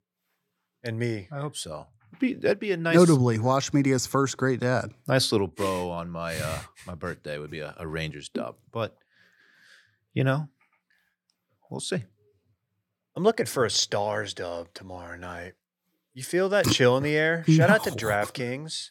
And me. I hope so. Be, that'd be a nice. Notably, Wash Media's first great dad. Nice little bro on my uh, my birthday would be a, a Rangers dub. But, you know, we'll see. I'm looking for a stars dub tomorrow night. You feel that chill in the air? Shout no. out to DraftKings.